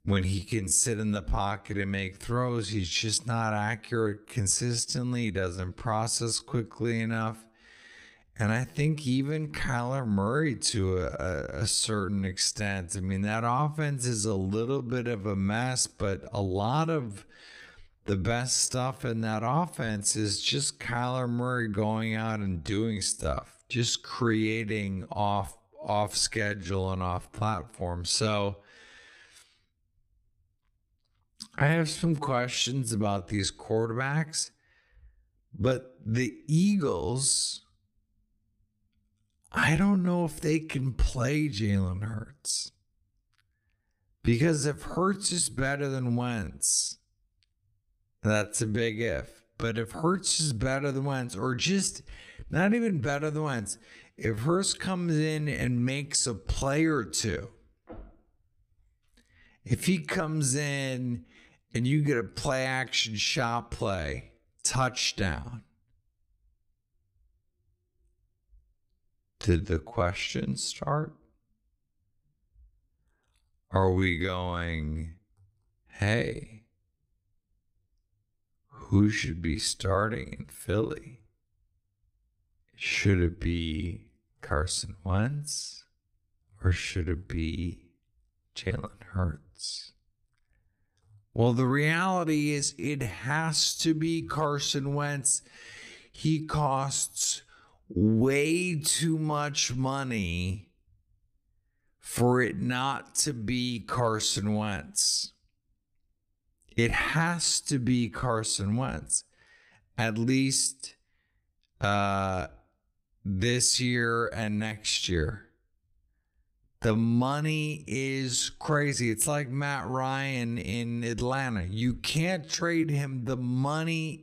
When he can sit in the pocket and make throws, he's just not accurate consistently. He doesn't process quickly enough, and I think even Kyler Murray to a, a certain extent. I mean that offense is a little bit of a mess, but a lot of the best stuff in that offense is just Kyler Murray going out and doing stuff, just creating off off schedule and off platform. So I have some questions about these quarterbacks, but the Eagles, I don't know if they can play Jalen Hurts because if Hurts is better than Wentz. That's a big if. But if Hurts is better than Wentz, or just not even better than Wentz, if Hurts comes in and makes a play or two, if he comes in and you get a play action shot play, touchdown, did the question start? Are we going, hey, who should be starting in Philly? Should it be Carson Wentz or should it be Jalen Hurts? Well, the reality is it has to be Carson Wentz. He costs way too much money. For it not to be Carson Wentz, it has to be Carson Wentz, at least uh, this year and next year. The money is crazy. It's like Matt Ryan in Atlanta. You can't trade him, the money